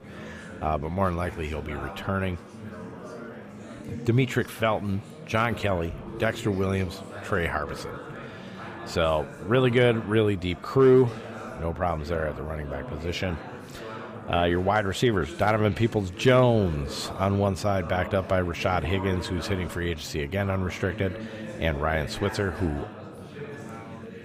uh, but more than likely he'll be returning. Demetric Felton, John Kelly, Dexter Williams, Trey Harbison. So, really good, really deep crew. No problems there at the running back position. Uh, your wide receivers, Donovan Peoples Jones on one side, backed up by Rashad Higgins, who's hitting free agency again unrestricted, and Ryan Switzer, who